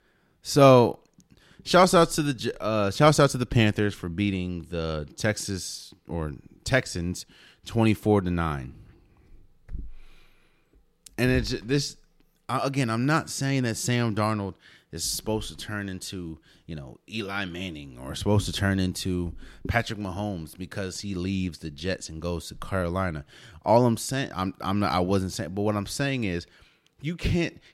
So, shouts out to the uh, shouts out to the Panthers for beating the Texas or Texans twenty four to nine. And it's this again. I'm not saying that Sam Darnold. Is supposed to turn into you know Eli Manning or supposed to turn into Patrick Mahomes because he leaves the Jets and goes to Carolina. All I'm saying, I'm, I'm not, I wasn't saying, but what I'm saying is, you can't.